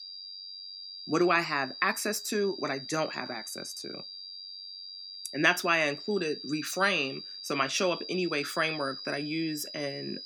What do I have access to, what I don't have access to? And that's why I included Reframe. So, my show up anyway framework that I use in